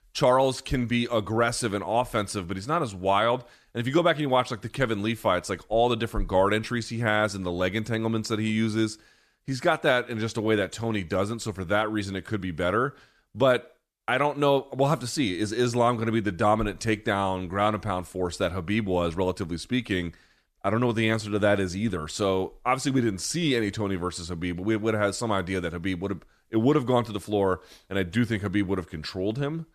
Charles can be aggressive and offensive, but he's not as wild. And if you go back and you watch like the Kevin Lee fights, like all the different guard entries he has and the leg entanglements that he uses, he's got that in just a way that Tony doesn't. So for that reason, it could be better. But i don't know we'll have to see is islam going to be the dominant takedown ground and pound force that habib was relatively speaking i don't know what the answer to that is either so obviously we didn't see any tony versus habib but we would have had some idea that habib would have it would have gone to the floor and i do think habib would have controlled him